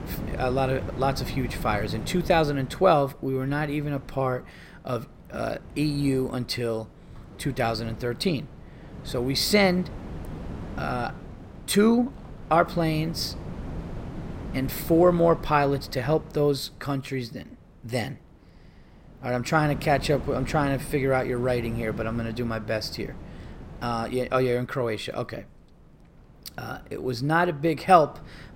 f- a lot of lots of huge fires. In 2012, we were not even a part of uh, EU until 2013. So we send uh, two, our planes, and four more pilots to help those countries then, then, all right, I'm trying to catch up, with I'm trying to figure out your writing here, but I'm gonna do my best here, uh, yeah, oh, yeah, you're in Croatia, okay, uh, it was not a big help,